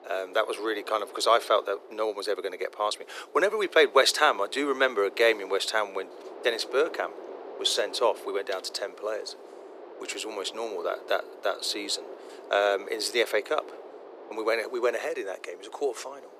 Um, that was really kind of because I felt that no one was ever going to get past me whenever we played west ham i do remember a game in west ham when dennis burkamp was sent off we went down to 10 players which was almost normal that that, that season um in the fa cup and we went we went ahead in that game it was a quarter final